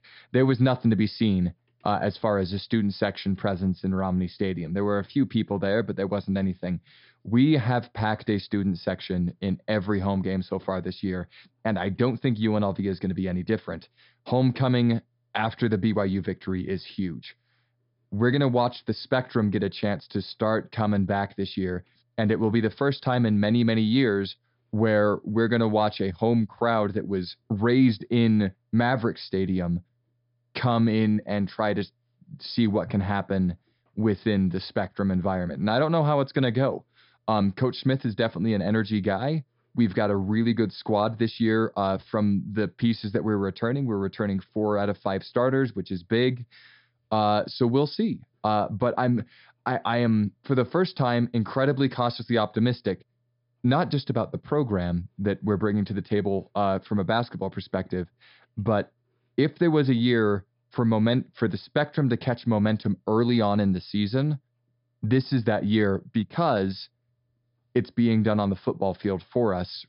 there was nothing to be seen uh, as far as a student section presence in Romney Stadium. There were a few people there, but there wasn't anything. We have packed a student section in every home game so far this year, and I don't think UNLV is going to be any different. Homecoming after the BYU victory is huge. We're going to watch the Spectrum get a chance to start coming back this year. And it will be the first time in many, many years where we're going to watch a home crowd that was raised in Maverick Stadium come in and try to see what can happen within the Spectrum environment. And I don't know how it's going to go. Um, Coach Smith is definitely an energy guy. We've got a really good squad this year uh, from the pieces that we're returning. We're returning four out of five starters, which is big. Uh, so we'll see, uh, but i'm I, I am for the first time incredibly cautiously optimistic, not just about the program that we're bringing to the table uh, from a basketball perspective, but if there was a year for moment for the spectrum to catch momentum early on in the season, this is that year because it's being done on the football field for us